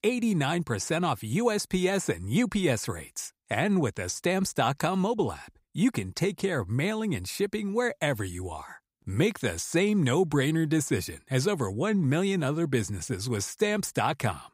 89% off USPS and UPS rates. And with the Stamps.com mobile app, you can take care of mailing and shipping wherever you are. Make the same no brainer decision as over 1 million other businesses with Stamps.com.